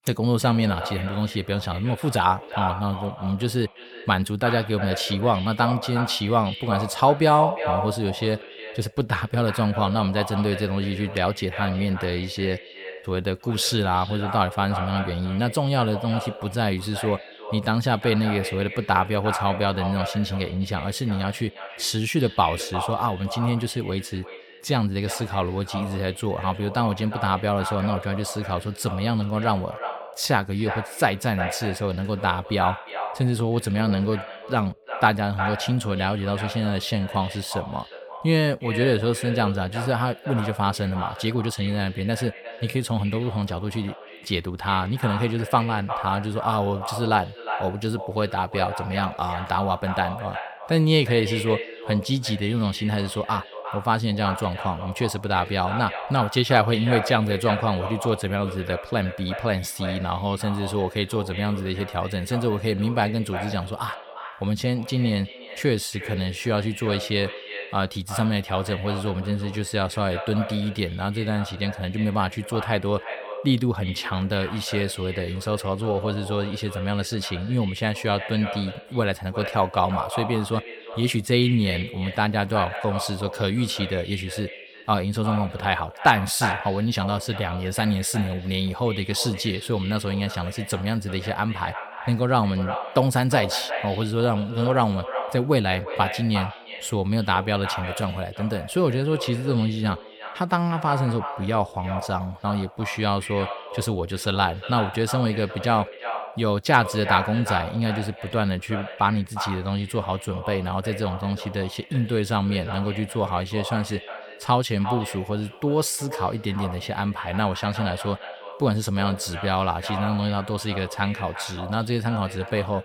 在工作上面呢、啊，其实很多东西也不用想的那么复杂哦。那就我们就是满足大家给我们的期望。那当今天期望不管是超标哦，或是有些就是不达标的状况，那我们再针对这东西去了解它里面的一些所谓的故事啦，或者说到底发生什么样的原因。那重要的东西不在于是说。你当下被那个所谓的不达标或超标的那种心情给影响，而是你要去持续的保持说啊，我们今天就是维持这样子的一个思考逻辑一直在做。后比如当我今天不达标的时候，那我就要去思考说，怎么样能够让我下个月或再战一次的时候能够达标，甚至说，我怎么样能够让大家能够清楚的了解到说现在的现况是什么？因为我觉得有时候是这样子啊，就是它问题就发生了嘛，结果就呈现在那边，但是你可以从很多不同的角度去解读它，你可能可以就是放烂它，就说啊，我就是烂。我不就是不会达标，怎么样啊、呃？打我啊，笨蛋啊、呃！但你也可以是说很积极的那种心态，是说啊，我发现这样的状况，我们确实不达标。那那我接下来会因为这样子的状况，我去做怎么样子的 Plan B、Plan C，然后甚至说我可以做怎么样子的一些调整，甚至我可以明白跟组织讲说啊，我们先今年确实可能需要去做一些啊、呃、体制上面的调整，或者说我们真是就是要稍微蹲低一点，然后这段时间可能就没办法去做太多。力度很强的一些所谓的营收操作，或者说一些怎么样的事情，因为我们现在需要蹲低，未来才能够跳高嘛，所以变成说，也许这一年我们大家都要共识说，可预期的也许是啊营收状况不太好，但是好，我已经想到是两年、三年、四年、五年以后的一个世界，所以我们那时候应该想的是怎么样子的一些安排，能够让我们东山再起哦，或者说让能够让我们在未来把今年所没有达标的钱给赚回来等等，所以我觉得说，其实这种东西上。他当他发生的时候，不要慌张，然后也不需要说就是我就是烂。那我觉得，身为一个比较有价值的打工仔，应该就是不断的去把你自己的东西做好准备，然后在这种东西的一些应对上面，能够去做好一些算是超前部署，或者多思考一点点的一些安排。那我相信来说，不管是什么样的指标啦，其实那东西它都是一个参考值。那这些参考值的背后